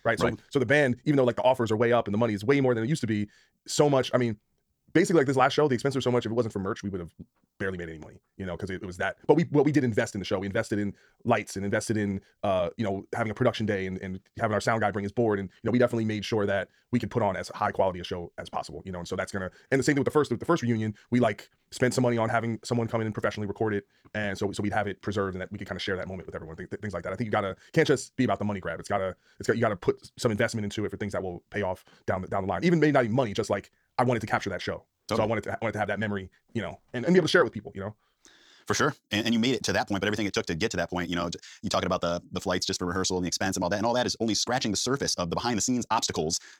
right? So, right. so the band, even though like the offers are way up and the money is way more than it used to be, so much. I mean, basically, like this last show, the expenses are so much. If it wasn't for merch, we would have barely made any money, you know, because it, it was that. But we, what well, we did invest in the show, we invested in lights and invested in. Uh, you know having a production day and and having our sound guy bring his board and you know we definitely made sure that we could put on as high quality a show as possible you know and so that's gonna and the same thing with the first the first reunion we like spent some money on having someone come in and professionally record it and so so we'd have it preserved and that we could kind of share that moment with everyone th- things like that i think you gotta can't just be about the money grab it's gotta it's got you got to put some investment into it for things that will pay off down down the line. Even maybe not even money. Just like I wanted to capture that show, totally. so I wanted to ha- I wanted to have that memory, you know, and and be able to share it with people, you know, for sure. And, and you made it to that point, but everything it took to get to that point, you know, to, you talking about the the flights just for rehearsal and the expense and all that, and all that is only scratching the surface of the behind the scenes obstacles.